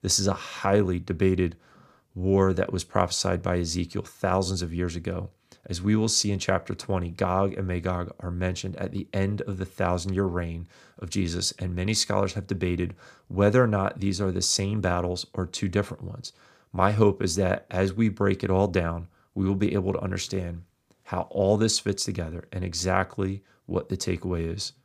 This is a highly debated war that was prophesied by Ezekiel thousands of years ago. As we will see in chapter 20, Gog and Magog are mentioned at the end of the thousand year reign of Jesus, and many scholars have debated whether or not these are the same battles or two different ones. My hope is that as we break it all down, we will be able to understand. How all this fits together and exactly what the takeaway is